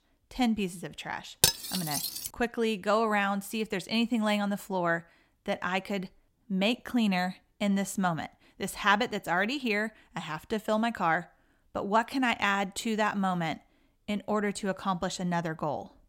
10 pieces of trash. I'm going to quickly go around see if there's anything laying on the floor that I could make cleaner in this moment. This habit that's already here, I have to fill my car. But what can I add to that moment in order to accomplish another goal?